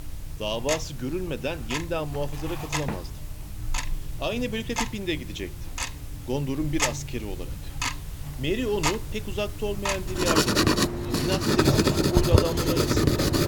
Davası görülmeden yeniden muhafızlara katılamazdı. Aynı bölükle Pippin de gidecekti. Gondor'un bir askeri olarak. Meri onu pek uzakta olmayan bir yerde. Minas Tirith'in uzun boylu adamları arasında.